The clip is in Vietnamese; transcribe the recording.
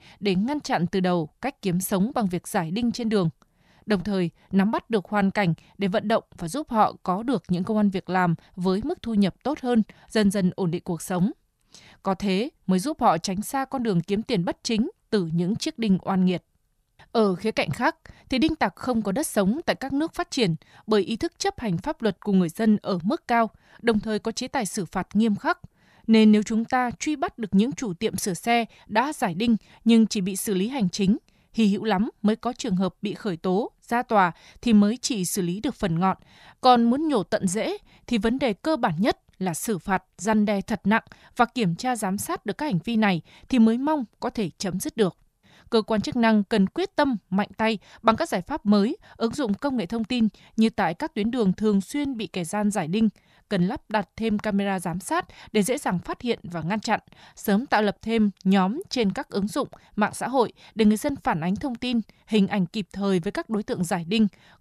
để ngăn chặn từ đầu cách kiếm sống bằng việc giải đinh trên đường đồng thời nắm bắt được hoàn cảnh để vận động và giúp họ có được những công an việc làm với mức thu nhập tốt hơn dần dần ổn định cuộc sống có thế mới giúp họ tránh xa con đường kiếm tiền bất chính từ những chiếc đinh oan nghiệt ở khía cạnh khác, thì đinh tặc không có đất sống tại các nước phát triển bởi ý thức chấp hành pháp luật của người dân ở mức cao, đồng thời có chế tài xử phạt nghiêm khắc. Nên nếu chúng ta truy bắt được những chủ tiệm sửa xe đã giải đinh nhưng chỉ bị xử lý hành chính, hi hữu lắm mới có trường hợp bị khởi tố, ra tòa thì mới chỉ xử lý được phần ngọn. Còn muốn nhổ tận dễ thì vấn đề cơ bản nhất là xử phạt, răn đe thật nặng và kiểm tra giám sát được các hành vi này thì mới mong có thể chấm dứt được cơ quan chức năng cần quyết tâm mạnh tay bằng các giải pháp mới, ứng dụng công nghệ thông tin như tại các tuyến đường thường xuyên bị kẻ gian giải đinh, cần lắp đặt thêm camera giám sát để dễ dàng phát hiện và ngăn chặn, sớm tạo lập thêm nhóm trên các ứng dụng mạng xã hội để người dân phản ánh thông tin, hình ảnh kịp thời với các đối tượng giải đinh,